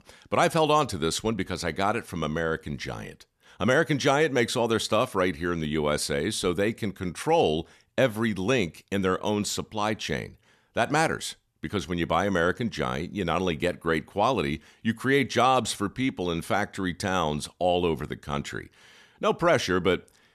but I've held on to this one because I got it from American Giant. American Giant makes all their stuff right here in the USA so they can control every link in their own supply chain. That matters because when you buy American Giant, you not only get great quality, you create jobs for people in factory towns all over the country. No pressure, but